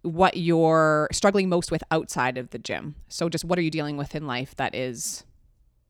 what you're struggling most with outside of the gym so just what are you dealing with in life that is